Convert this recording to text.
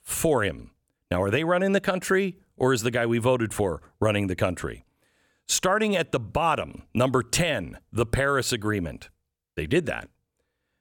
for him. Now, are they running the country or is the guy we voted for running the country? Starting at the bottom, number 10, the Paris Agreement. They did that.